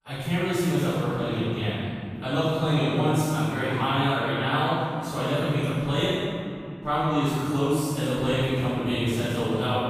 I can't really see myself ever playing it again. I loved playing it once, and I'm very high on it right now. So I definitely think it's a play it, probably as close as a play it can come to being essential without